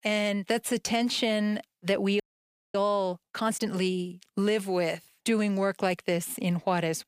and that's a tension that we all constantly live with, doing work like this in Juarez.